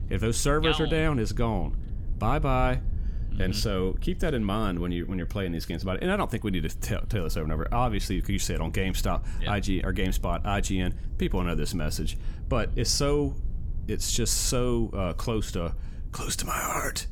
If those servers are down, it's gone. Bye bye. And mm-hmm. so keep that in mind when you when you're playing these games. about And I don't think we need to tell, tell this over and over. Obviously, you said on GameStop yeah. IG or GameSpot IGN, people know this message. But it's so it's just so uh, close to close to my heart